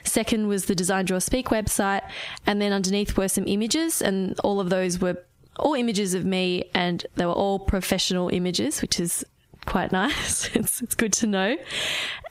second was the Design, Draw, Speak website, and then underneath were some images, and all of those were all images of me and they were all professional images, which is quite nice. it's good to know.